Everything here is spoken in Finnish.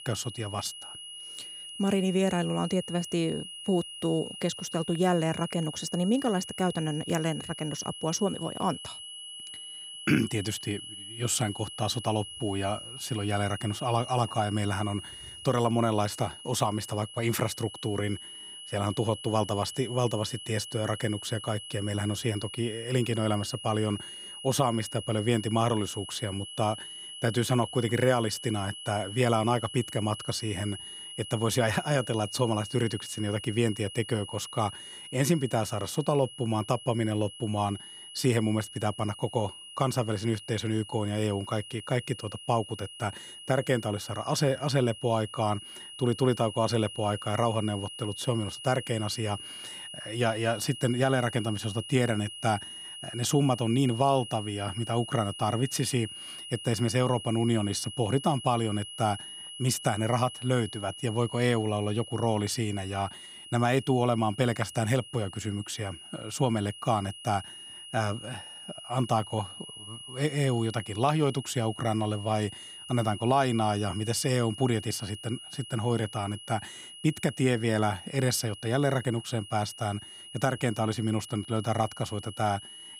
sotia vastaan. Marini vierailulla on tietysti puuttuu keskusteltu jälleenrakennuksesta, niin minkälaista käytännön jälleenrakennusapua Suomi voi antaa? Tietysti jossain kohtaa sota loppuu ja silloin jälleenrakennus alkaa ja meillähän on todella monenlaista osaamista, vaikka infrastruktuurin Siellähän on tuhottu valtavasti valtavasti tiestyä, rakennuksia, kaikki, ja rakennuksia kaikkea. Meillähän on siihen toki elinkeinoelämässä paljon osaamista ja paljon vientimahdollisuuksia, mutta täytyy sanoa kuitenkin realistina, että vielä on aika pitkä matka siihen, että voisi ajatella, että suomalaiset yritykset sinne jotakin vientiä tekevät, koska ensin pitää saada sota loppumaan, tappaminen loppumaan. Siihen mun mielestä pitää panna koko kansainvälisen yhteisön, YK ja EUn kaikki, kaikki, tuota paukut, että tärkeintä olisi saada ase, aselepoaikaan, tuli tulitaiko aselepoaikaan ja rauhanneuvottelut, se on minusta tärkein asia. Ja, ja sitten jälleenrakentamisesta tiedän, että ne summat on niin valtavia, mitä Ukraina tarvitsisi, että esimerkiksi Euroopan unionissa pohditaan paljon, että mistä ne rahat löytyvät ja voiko EUlla olla joku rooli siinä. Ja nämä ei tule olemaan pelkästään helppoja kysymyksiä Suomellekaan, että äh, antaako EU jotakin lahjoituksia Ukrainalle vai annetaanko lainaa ja miten se EUn budjetissa sitten, sitten, hoidetaan, että pitkä tie vielä edessä, jotta jälleenrakennukseen päästään. Ja tärkeintä olisi minusta nyt löytää ratkaisu, että tämä